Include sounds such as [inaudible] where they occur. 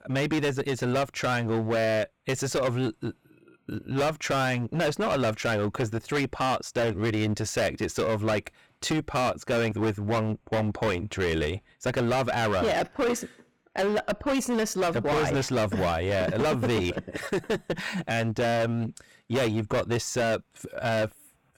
maybe there's a, it's a love triangle where it's a sort of l- l- love triangle. No, it's not a love triangle because the three parts don't really intersect. It's sort of like two parts going with one, one point, really. It's like a love arrow. Yeah, a, poison, a, lo- a poisonous love a Y. A poisonous love Y, yeah. [laughs] a love V. [laughs] and um, yeah, you've got this uh, f- uh,